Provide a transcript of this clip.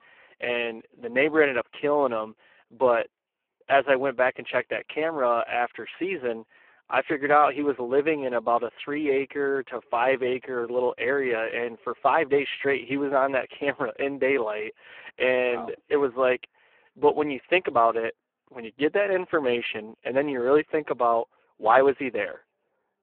and the neighbor ended up killing him. But as I went back and checked that camera after season, I figured out he was living in about a 3 acre to 5 acre little area and for 5 days straight he was on that camera in daylight and wow. it was like but when you think about it when you get that information and then you really think about why was he there